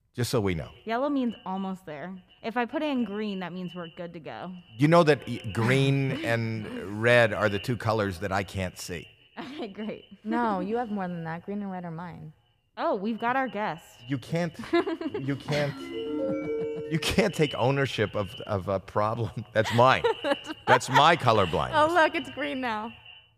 Just so we know. Yellow means almost there. If I put in green, that means we're good to go. You know that green and red are the two colors that I can't see. Okay, great. no, you have more than that. Green and red are mine. Oh, we've got our guest. You can't. You can't you can't take ownership of, of a problem that's mine that's, that's my colorblindness oh look it's green now